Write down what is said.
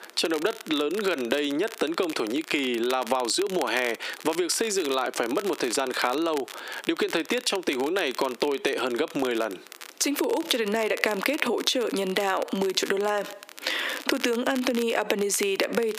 Trận động đất lớn gần đây nhất tấn công Thổ Nhĩ Kỳ là vào giữa mùa hè, và việc xây dựng lại phải mất một thời gian khá lâu. Điều kiện thời tiết trong tình huống này còn tồi tệ hơn gấp 10 lần. Chính phủ Úc cho đến nay đã cam kết hỗ trợ nhân đạo 10 triệu đô la. Thủ tướng Anthony Albanese đã bày